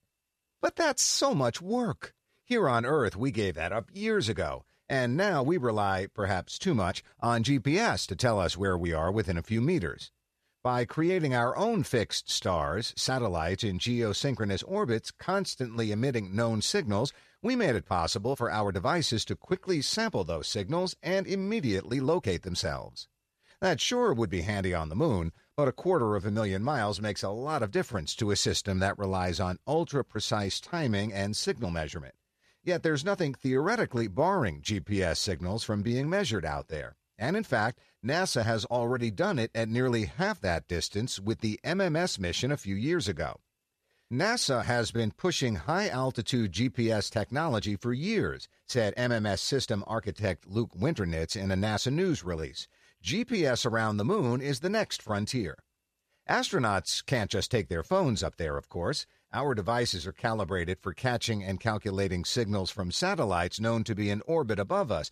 But that's so much work! Here on Earth, we gave that up years ago, and now we rely, perhaps too much, on GPS to tell us where we are within a few meters. By creating our own fixed stars, satellites in geosynchronous orbits constantly emitting known signals, we made it possible for our devices to quickly sample those signals and immediately locate themselves. That sure would be handy on the moon, but a quarter of a million miles makes a lot of difference to a system that relies on ultra precise timing and signal measurement. Yet there's nothing theoretically barring GPS signals from being measured out there. And in fact, NASA has already done it at nearly half that distance with the MMS mission a few years ago. NASA has been pushing high altitude GPS technology for years, said MMS system architect Luke Winternitz in a NASA news release. GPS around the moon is the next frontier. Astronauts can't just take their phones up there, of course. Our devices are calibrated for catching and calculating signals from satellites known to be in orbit above us